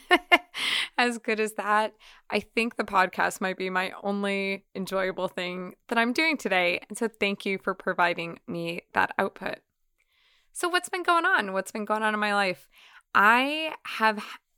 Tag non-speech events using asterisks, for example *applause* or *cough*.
*laughs* as good as that, I think the podcast might be my only enjoyable thing that I'm doing today. And so, thank you for providing me that output. So, what's been going on? What's been going on in my life? I have